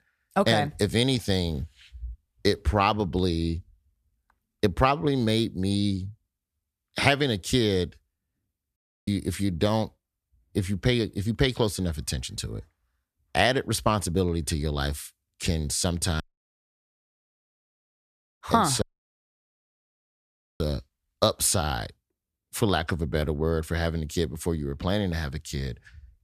Okay. And if anything, it probably it probably made me. Having a kid, you if you don't if you pay if you pay close enough attention to it, added responsibility to your life can sometimes Huh. And so a upside, for lack of a better word, for having a kid before you were planning to have a kid,